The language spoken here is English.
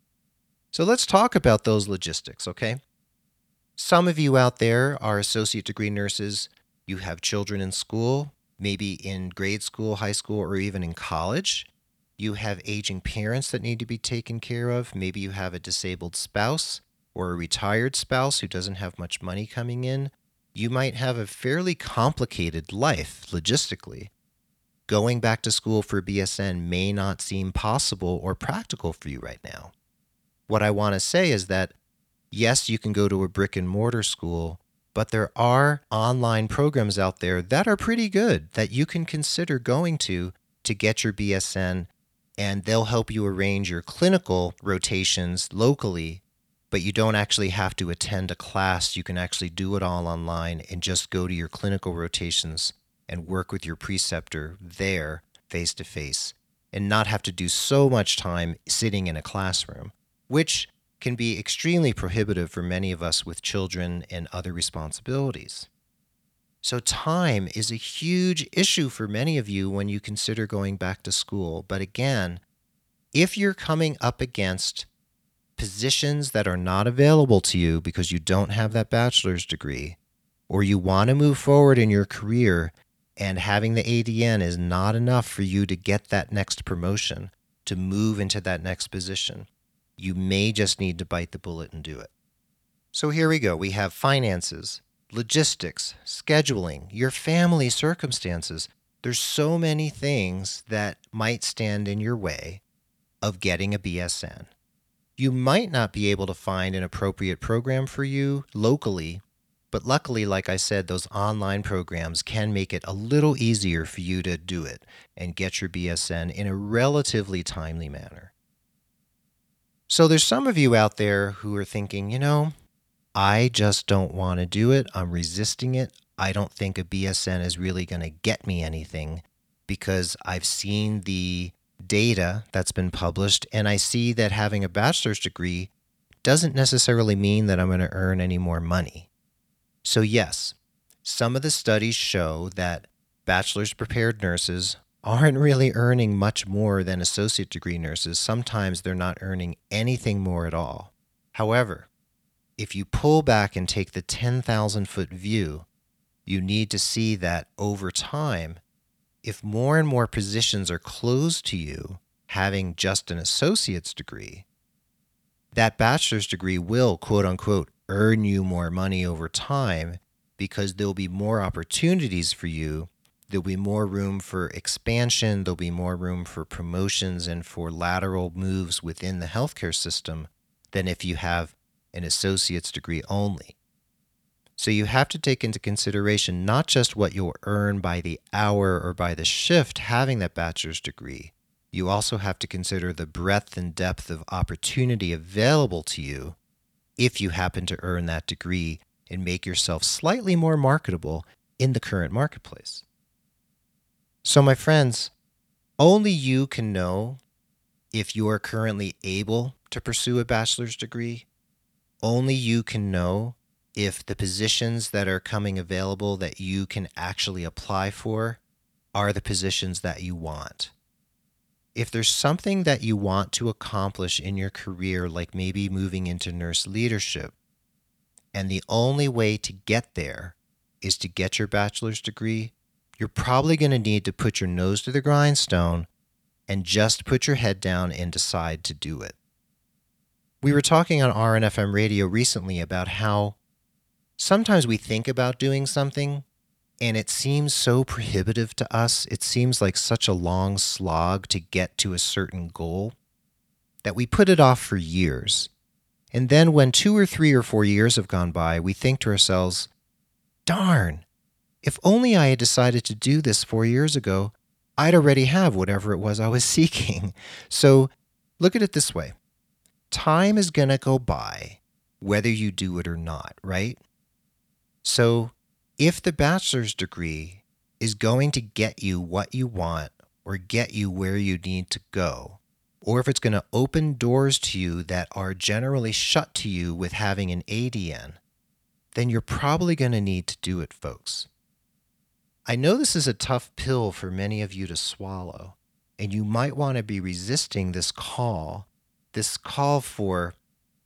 So let's talk about those logistics, okay? Some of you out there are associate degree nurses. You have children in school, maybe in grade school, high school, or even in college. You have aging parents that need to be taken care of. Maybe you have a disabled spouse or a retired spouse who doesn't have much money coming in. You might have a fairly complicated life logistically. Going back to school for BSN may not seem possible or practical for you right now. What I want to say is that yes, you can go to a brick and mortar school, but there are online programs out there that are pretty good that you can consider going to to get your BSN. And they'll help you arrange your clinical rotations locally, but you don't actually have to attend a class. You can actually do it all online and just go to your clinical rotations and work with your preceptor there face to face and not have to do so much time sitting in a classroom, which can be extremely prohibitive for many of us with children and other responsibilities. So, time is a huge issue for many of you when you consider going back to school. But again, if you're coming up against positions that are not available to you because you don't have that bachelor's degree or you want to move forward in your career and having the ADN is not enough for you to get that next promotion, to move into that next position, you may just need to bite the bullet and do it. So, here we go we have finances. Logistics, scheduling, your family circumstances. There's so many things that might stand in your way of getting a BSN. You might not be able to find an appropriate program for you locally, but luckily, like I said, those online programs can make it a little easier for you to do it and get your BSN in a relatively timely manner. So there's some of you out there who are thinking, you know, I just don't want to do it. I'm resisting it. I don't think a BSN is really going to get me anything because I've seen the data that's been published and I see that having a bachelor's degree doesn't necessarily mean that I'm going to earn any more money. So, yes, some of the studies show that bachelor's prepared nurses aren't really earning much more than associate degree nurses. Sometimes they're not earning anything more at all. However, if you pull back and take the 10,000 foot view, you need to see that over time, if more and more positions are closed to you having just an associate's degree, that bachelor's degree will quote unquote earn you more money over time because there'll be more opportunities for you. There'll be more room for expansion. There'll be more room for promotions and for lateral moves within the healthcare system than if you have. An associate's degree only. So you have to take into consideration not just what you'll earn by the hour or by the shift having that bachelor's degree, you also have to consider the breadth and depth of opportunity available to you if you happen to earn that degree and make yourself slightly more marketable in the current marketplace. So, my friends, only you can know if you are currently able to pursue a bachelor's degree. Only you can know if the positions that are coming available that you can actually apply for are the positions that you want. If there's something that you want to accomplish in your career, like maybe moving into nurse leadership, and the only way to get there is to get your bachelor's degree, you're probably going to need to put your nose to the grindstone and just put your head down and decide to do it. We were talking on RNFM radio recently about how sometimes we think about doing something and it seems so prohibitive to us. It seems like such a long slog to get to a certain goal that we put it off for years. And then, when two or three or four years have gone by, we think to ourselves, darn, if only I had decided to do this four years ago, I'd already have whatever it was I was seeking. So, look at it this way. Time is going to go by whether you do it or not, right? So, if the bachelor's degree is going to get you what you want or get you where you need to go, or if it's going to open doors to you that are generally shut to you with having an ADN, then you're probably going to need to do it, folks. I know this is a tough pill for many of you to swallow, and you might want to be resisting this call. This call for